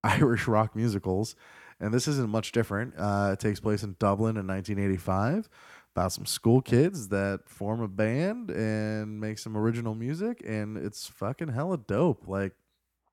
irish rock musicals and this isn't much different uh, it takes place in dublin in 1985 about some school kids that form a band and make some original music and it's fucking hella dope like